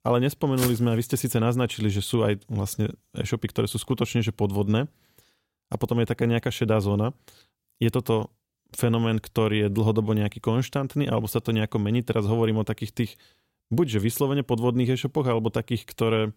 Ale nespomenuli sme, a vy ste sice naznačili, že sú aj vlastne e-shopy, ktoré sú skutočne že podvodné. A potom je taká nejaká šedá zóna. Je toto fenomén, ktorý je dlhodobo nejaký konštantný, alebo sa to nejako mení? Teraz hovorím o takých tých že vyslovene podvodných e-shopoch, alebo takých, ktoré